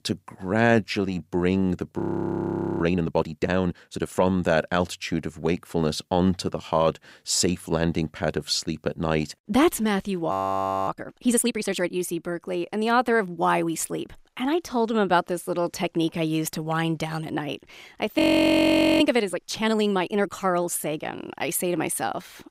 to gradually bring the brain and the body down sort of from that altitude of wakefulness onto the hard, safe landing pad of sleep at night. That's Matthew Walker. He's a sleep researcher at UC Berkeley and the author of Why We Sleep. And I told him about this little technique I use to wind down at night. I think of it as like channeling my inner Carl Sagan. I say to myself,